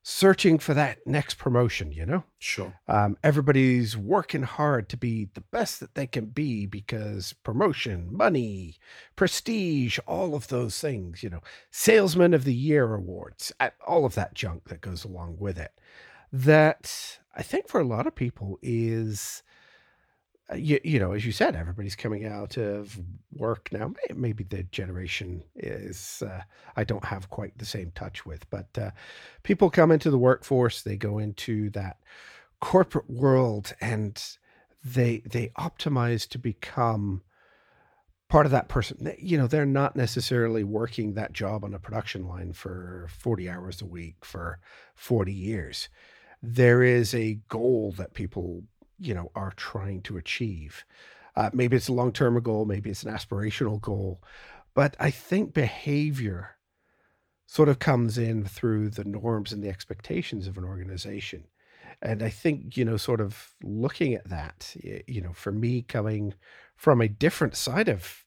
searching for that next promotion you know sure um everybody's working hard to be the best that they can be because promotion money prestige all of those things you know salesman of the year awards all of that junk that goes along with it that i think for a lot of people is you, you know as you said everybody's coming out of work now maybe the generation is uh, i don't have quite the same touch with but uh, people come into the workforce they go into that corporate world and they they optimize to become part of that person you know they're not necessarily working that job on a production line for 40 hours a week for 40 years there is a goal that people you know are trying to achieve uh, maybe it's a long-term goal maybe it's an aspirational goal but i think behavior sort of comes in through the norms and the expectations of an organization and i think you know sort of looking at that you know for me coming from a different side of